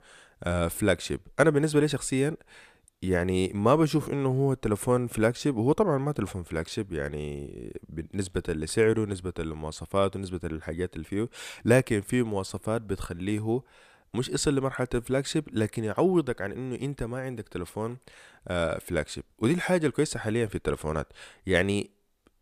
فلاج انا بالنسبة لي شخصيا يعني ما بشوف انه هو التلفون فلاج شيب هو طبعا ما تلفون فلاج يعني بالنسبة لسعره نسبة المواصفات ونسبة للحاجات اللي فيه لكن في مواصفات بتخليه مش أصل لمرحلة الفلاج لكن يعوضك عن انه انت ما عندك تلفون فلاج ودي الحاجة الكويسة حاليا في التلفونات يعني